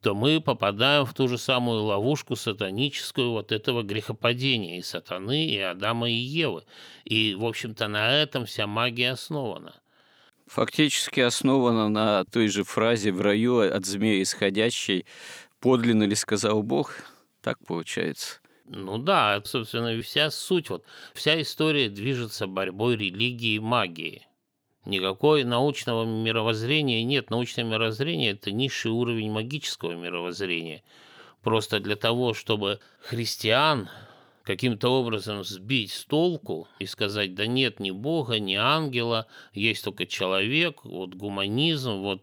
то мы попадаем в ту же самую ловушку сатаническую вот этого грехопадения и сатаны и адама и евы и в общем-то на этом вся магия основана фактически основана на той же фразе в раю от змеи исходящей подлинно ли сказал бог так получается ну да собственно вся суть вот вся история движется борьбой религии и магии Никакой научного мировоззрения нет. Научное мировоззрение – это низший уровень магического мировоззрения. Просто для того, чтобы христиан каким-то образом сбить с толку и сказать, да нет ни Бога, ни ангела, есть только человек, вот гуманизм, вот